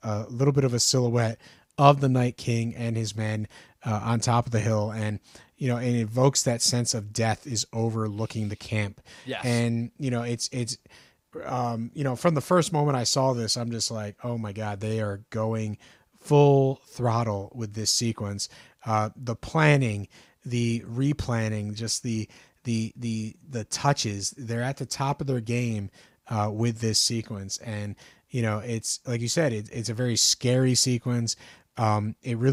a little bit of a silhouette of the night king and his men uh, on top of the hill and you know it evokes that sense of death is overlooking the camp yes. and you know it's it's um, you know from the first moment i saw this i'm just like oh my god they are going full throttle with this sequence uh, the planning the replanning just the, the the the touches they're at the top of their game uh, with this sequence. And, you know, it's like you said, it, it's a very scary sequence. Um, it